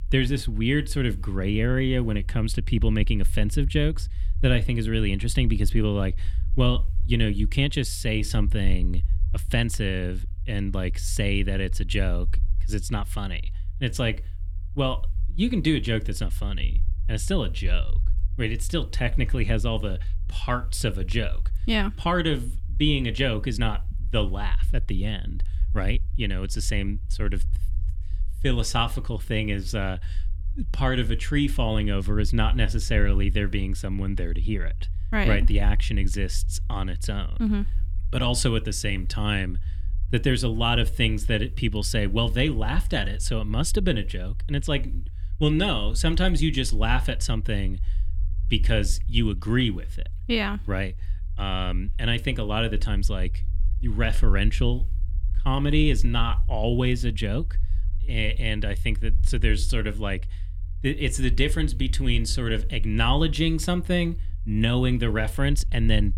there's this weird sort of gray area when it comes to people making offensive jokes that i think is really interesting because people are like well you know you can't just say something offensive and like say that it's a joke because it's not funny and it's like well you can do a joke that's not funny and it's still a joke right it still technically has all the parts of a joke yeah part of being a joke is not the laugh at the end right you know it's the same sort of th- philosophical thing as uh part of a tree falling over is not necessarily there being someone there to hear it right, right? the action exists on its own mm-hmm. but also at the same time that there's a lot of things that it, people say well they laughed at it so it must have been a joke and it's like well no sometimes you just laugh at something because you agree with it yeah. Right. Um, and I think a lot of the times, like, referential comedy is not always a joke. And I think that so there's sort of like, it's the difference between sort of acknowledging something, knowing the reference, and then